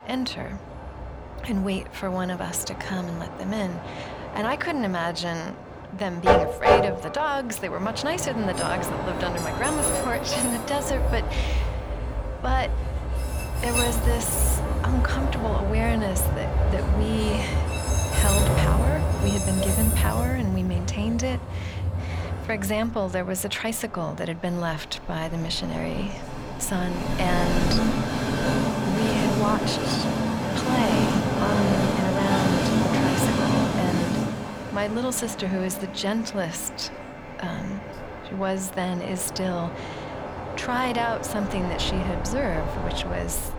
enter and wait for one of us to come and let them in and i couldn't imagine them being afraid of the dogs they were much nicer than the dogs that lived under my grandma's porch in the desert but but there was this uncomfortable awareness that, that we held power we had been given power and we maintained it for example, there was a tricycle that had been left by the missionary son and we had watched play on and around the tricycle. and my little sister, who is the gentlest, um, she was then, is still, tried out something that she had observed, which was